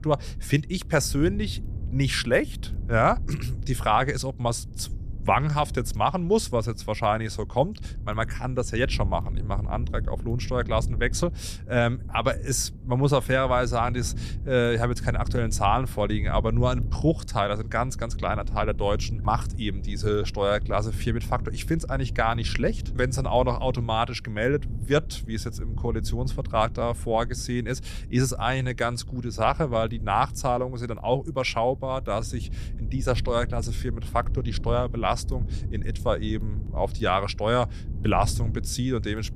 Finde ich persönlich nicht schlecht. Ja? Die Frage ist, ob man es wanghaft Jetzt machen muss, was jetzt wahrscheinlich so kommt. Ich meine, man kann das ja jetzt schon machen. Ich mache einen Antrag auf Lohnsteuerklassenwechsel. Aber es, man muss auch fairerweise sagen, ich habe jetzt keine aktuellen Zahlen vorliegen, aber nur ein Bruchteil, also ein ganz, ganz kleiner Teil der Deutschen, macht eben diese Steuerklasse 4 mit Faktor. Ich finde es eigentlich gar nicht schlecht. Wenn es dann auch noch automatisch gemeldet wird, wie es jetzt im Koalitionsvertrag da vorgesehen ist, ist es eigentlich eine ganz gute Sache, weil die Nachzahlungen sind dann auch überschaubar, dass sich in dieser Steuerklasse 4 mit Faktor die Steuerbelastung in etwa eben auf die Jahre Steuerbelastung bezieht und